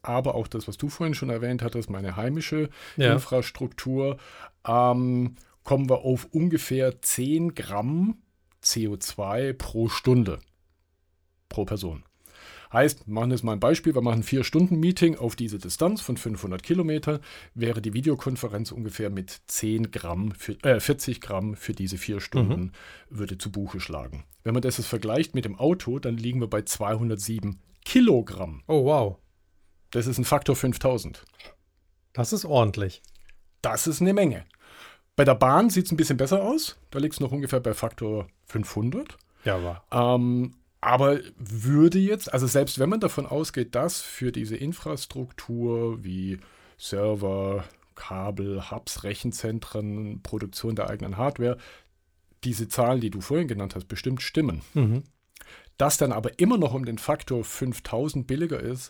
aber auch das, was du vorhin schon erwähnt hattest, meine heimische ja. Infrastruktur, ähm, kommen wir auf ungefähr 10 Gramm CO2 pro Stunde. Pro Person. Heißt, machen wir jetzt mal ein Beispiel, wir machen ein 4 stunden meeting auf diese Distanz von 500 Kilometer. wäre die Videokonferenz ungefähr mit 10 Gramm für, äh, 40 Gramm für diese 4 Stunden, mhm. würde zu Buche schlagen. Wenn man das jetzt vergleicht mit dem Auto, dann liegen wir bei 207 Kilogramm. Oh, wow. Das ist ein Faktor 5000. Das ist ordentlich. Das ist eine Menge. Bei der Bahn sieht es ein bisschen besser aus. Da liegt es noch ungefähr bei Faktor 500. Ja, wahr. Aber würde jetzt, also selbst wenn man davon ausgeht, dass für diese Infrastruktur wie Server, Kabel, Hubs, Rechenzentren, Produktion der eigenen Hardware, diese Zahlen, die du vorhin genannt hast, bestimmt stimmen. Mhm. Das dann aber immer noch um den Faktor 5000 billiger ist,